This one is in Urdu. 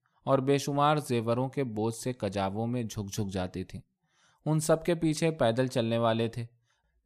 اور بے شمار زیوروں کے بوجھ سے کجابوں میں جھک جھک جاتی تھیں ان سب کے پیچھے پیدل چلنے والے تھے